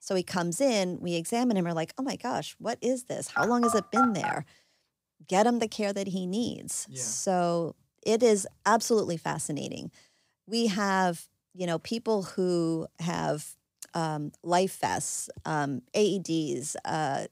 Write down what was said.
So he comes in, we examine him, we're like, oh my gosh, what is this? How long has it been there? Get him the care that he needs. Yeah. So it is absolutely fascinating. We have, you know, people who have um, life vests, um, AEDs, uh,